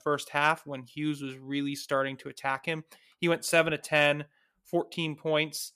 first half when hughes was really starting to attack him he went 7 to 10 14 points